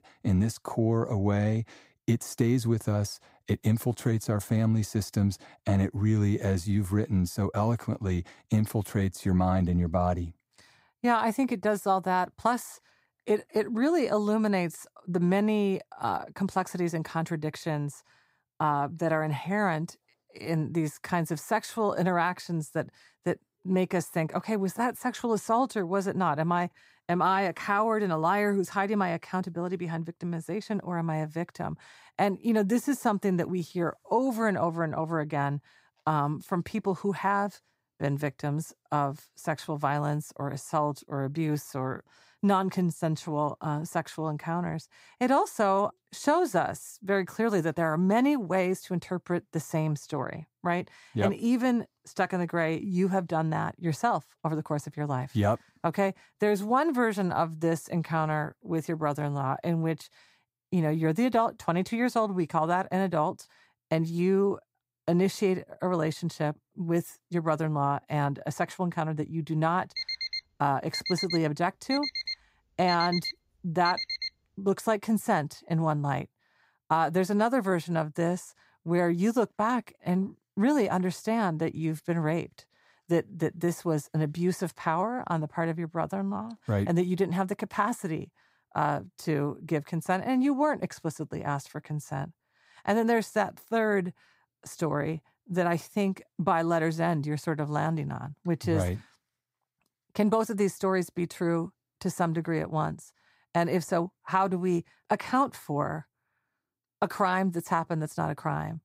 in this core away, it stays with us. It infiltrates our family systems, and it really, as you've written so eloquently, infiltrates your mind and your body. Yeah, I think it does all that. Plus, it it really illuminates the many uh, complexities and contradictions uh, that are inherent in these kinds of sexual interactions that that make us think okay was that sexual assault or was it not am i am i a coward and a liar who's hiding my accountability behind victimization or am i a victim and you know this is something that we hear over and over and over again um, from people who have been victims of sexual violence or assault or abuse or non-consensual uh, sexual encounters it also shows us very clearly that there are many ways to interpret the same story right yep. and even Stuck in the gray, you have done that yourself over the course of your life. Yep. Okay. There's one version of this encounter with your brother in law in which, you know, you're the adult, 22 years old. We call that an adult. And you initiate a relationship with your brother in law and a sexual encounter that you do not uh, explicitly object to. And that looks like consent in one light. Uh, there's another version of this where you look back and Really understand that you've been raped, that, that this was an abuse of power on the part of your brother in law, right. and that you didn't have the capacity uh, to give consent, and you weren't explicitly asked for consent. And then there's that third story that I think by letter's end you're sort of landing on, which is right. can both of these stories be true to some degree at once? And if so, how do we account for a crime that's happened that's not a crime,